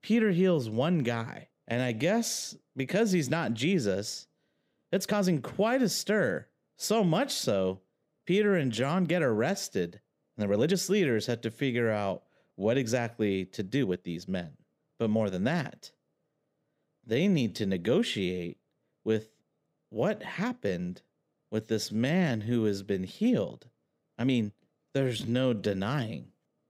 Peter heals one guy, and I guess because he's not Jesus, it's causing quite a stir. So much so, Peter and John get arrested, and the religious leaders have to figure out what exactly to do with these men. But more than that, they need to negotiate with what happened with this man who has been healed. I mean, there's no denying